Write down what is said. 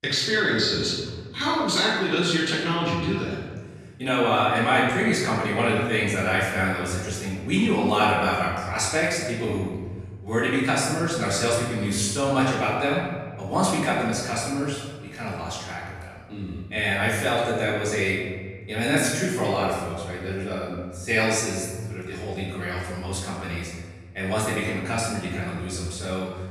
experiences mm-hmm. how exactly does your technology do that you know, uh, in my previous company, one of the things that I found that was interesting, we knew a lot about our prospects, the people who were to be customers, and our salespeople knew so much about them. But once we got them as customers, we kind of lost track of them. Mm. And I felt that that was a, you know, and that's true for a lot of folks, right? There's um, Sales is sort of the holy grail for most companies, and once they became a customer, you kind of lose them. So.